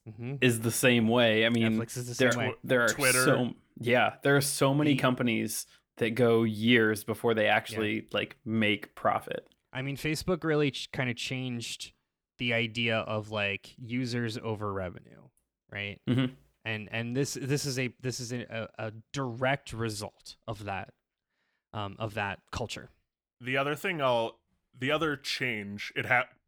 is the same way i mean netflix is the same there, way. there, there twitter. are twitter so yeah there are so many companies that go years before they actually yeah. like make profit i mean facebook really ch- kind of changed the idea of like users over revenue right mm-hmm. and and this this is a this is a, a direct result of that um, of that culture, the other thing i'll the other change it ha